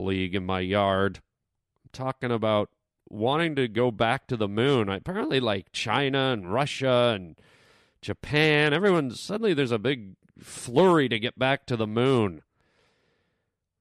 league in my yard. I'm talking about. Wanting to go back to the moon. Apparently, like China and Russia and Japan, everyone suddenly there's a big flurry to get back to the moon.